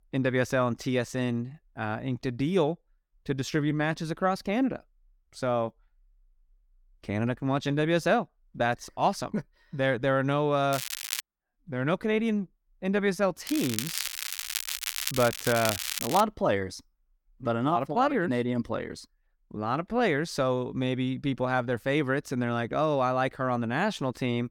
uh, NWSL and TSN uh, inked a deal to distribute matches across Canada, so Canada can watch NWSL. That's awesome. there, there are no, uh, there are no Canadian nwsl teams but uh, a lot of players but a not lot of players. canadian players a lot of players so maybe people have their favorites and they're like oh i like her on the national team